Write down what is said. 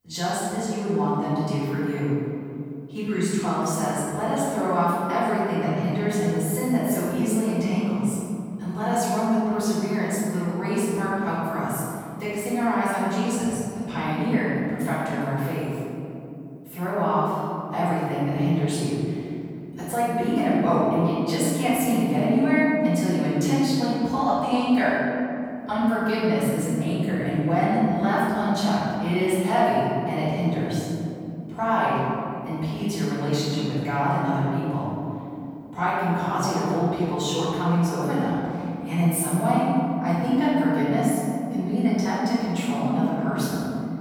just as you would want them to do for you. Hebrews 12 says, Let us throw off everything that hinders and the sin that so easily entangles, and let us run with perseverance the race marked out for us, fixing our eyes on Jesus, the pioneer and perfecter of our faith. Throw off everything that hinders you. It's like being in a boat and you just can't seem to get anywhere until you intentionally pull up the anchor. Unforgiveness is an anchor, and when left unchecked, it is heavy and it hinders. Pride impedes your relationship with God and other people. Pride can cause you to hold people's shortcomings over them. And in some way, I think unforgiveness can be an attempt to control another person.